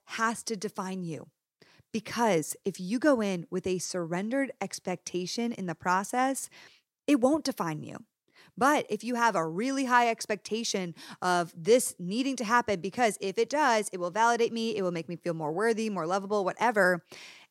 has to define you. Because if you go in with a surrendered expectation in the process, it won't define you. But if you have a really high expectation of this needing to happen, because if it does, it will validate me, it will make me feel more worthy, more lovable, whatever,